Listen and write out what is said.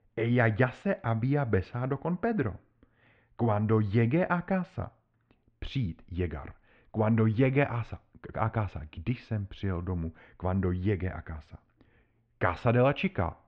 ella ya se había con Pedro. Quando llegue a casa, přijít jegar. Quando llegue a casa, a když jsem přijel domů. Quando llegue a casa. Casa de la chica,